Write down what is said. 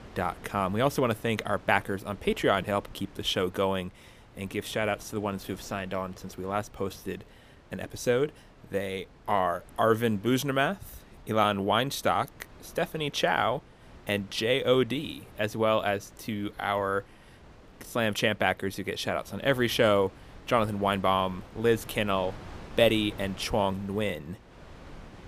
We also want to thank our backers on Patreon to help keep the show going and give shout outs to the ones who've signed on since we last posted. An Episode They are Arvin Busnermath, Elon Weinstock, Stephanie Chow, and Jod, as well as to our Slam Champ backers who get shout outs on every show Jonathan Weinbaum, Liz kennel Betty, and Chuang Nguyen.